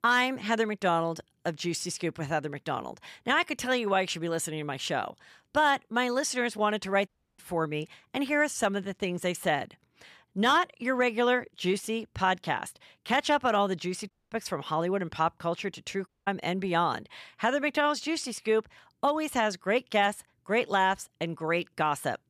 I'm Heather McDonald of Juicy Scoop with Heather McDonald. Now, I could tell you why you should be listening to my show, but my listeners wanted to write ad for me, and here are some of the things they said. Not your regular juicy podcast. Catch up on all the juicy topics from Hollywood and pop culture to true crime and beyond. Heather McDonald's Juicy Scoop always has great guests. Great laughs and great gossip.